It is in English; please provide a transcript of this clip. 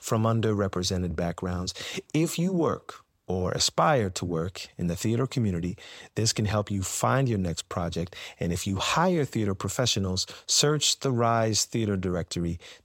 from underrepresented backgrounds. If you work or aspire to work in the theater community, this can help you find your next project. And if you hire theater professionals, search the Rise Theater directory